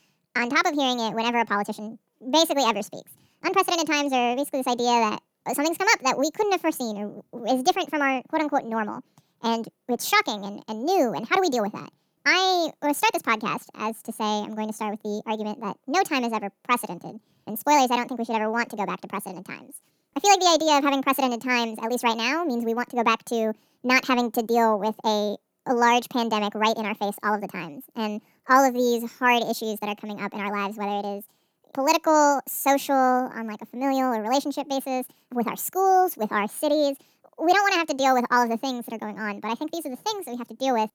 On top of hearing it, whenever a politician basically ever speaks, unprecedented times are basically this idea that something's come up that we couldn't have foreseen or is different from our quote unquote normal. And it's shocking and, and new. And how do we deal with that? I will start this podcast as to say I'm going to start with the argument that no time is ever precedented. And spoilers, I don't think we should ever want to go back to precedented times. I feel like the idea of having precedented times, at least right now, means we want to go back to not having to deal with a, a large pandemic right in our face all of the times, and all of these hard issues that are coming up in our lives, whether it is political, social, on like a familial or relationship basis, with our schools, with our cities. We don't want to have to deal with all of the things that are going on, but I think these are the things that we have to deal with.